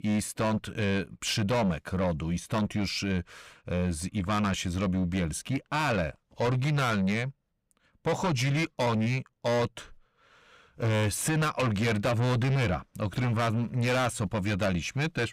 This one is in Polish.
I stąd e, przydomek rodu. I stąd już e, z Iwana się zrobił bielski, ale oryginalnie pochodzili oni od. Syna Olgierda Wołodymyra, o którym Wam nieraz opowiadaliśmy